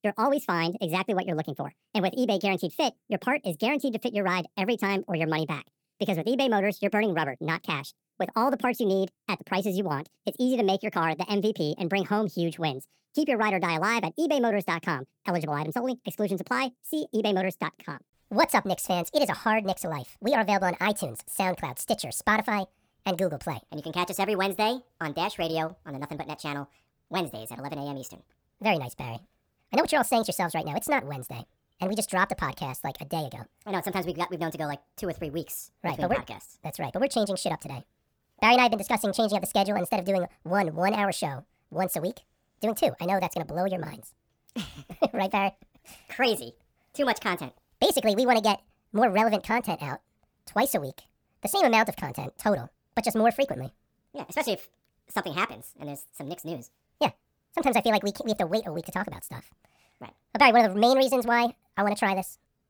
you'll always find exactly what you're looking for. And with eBay Guaranteed Fit, your part is guaranteed to fit your ride every time or your money back. Because with eBay Motors, you're burning rubber, not cash. With all the parts you need at the prices you want, it's easy to make your car the MVP and bring home huge wins. Keep your ride or die alive at ebaymotors.com. Eligible items only, exclusions apply. See ebaymotors.com. What's up, Nicks fans? It is a hard Nicks life. We are available on iTunes, SoundCloud, Stitcher, Spotify. And Google Play, and you can catch us every Wednesday on Dash Radio on the Nothing But Net channel. Wednesdays at 11 a.m. Eastern. Very nice, Barry. I know what you're all saying to yourselves right now. It's not Wednesday, and we just dropped a podcast like a day ago. I know. Sometimes we've got we've known to go like two or three weeks right, between but podcasts. We're, that's right. But we're changing shit up today. Barry and I have been discussing changing up the schedule, and instead of doing one one-hour show once a week. Doing two, I know that's going to blow your minds, right, Barry? Crazy, too much content. Basically, we want to get more relevant content out twice a week, the same amount of content total, but just more frequently. Yeah, especially if something happens and there's some Knicks news. Yeah, sometimes I feel like we can't, we have to wait a week to talk about stuff. Right, but Barry. One of the main reasons why I want to try this.